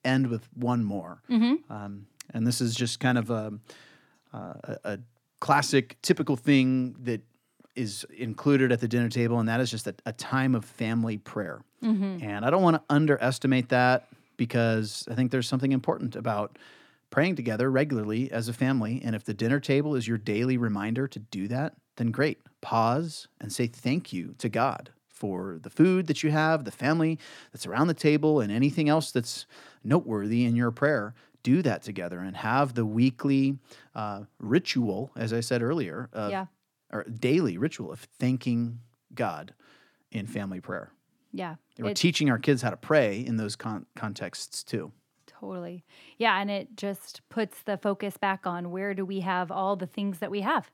end with one more. Mm-hmm. Um, and this is just kind of a, uh, a, a classic, typical thing that is included at the dinner table, and that is just a, a time of family prayer. Mm-hmm. And I don't want to underestimate that because I think there's something important about. Praying together regularly as a family. And if the dinner table is your daily reminder to do that, then great. Pause and say thank you to God for the food that you have, the family that's around the table, and anything else that's noteworthy in your prayer. Do that together and have the weekly uh, ritual, as I said earlier, uh, yeah. or daily ritual of thanking God in family prayer. Yeah. We're it's- teaching our kids how to pray in those con- contexts too. Totally. Yeah. And it just puts the focus back on where do we have all the things that we have?